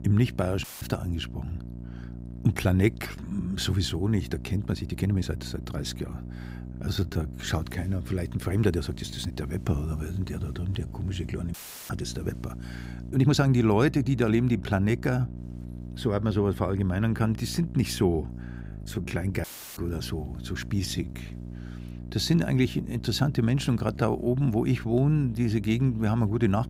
im nicht-bayerischen Öfter angesprochen. Und Planek sowieso nicht, da kennt man sich, die kennen mich seit, seit 30 Jahren. Also da schaut keiner, vielleicht ein Fremder, der sagt, ist das nicht der Wepper? Oder wer ist denn der da drum der komische kleine Ah, das ist der Wepper. Und ich muss sagen, die Leute, die da leben, die so soweit man sowas verallgemeinern kann, die sind nicht so, so kleingeistig oder so, so spießig. Das sind eigentlich interessante Menschen. Und gerade da oben, wo ich wohne, diese Gegend, wir haben eine gute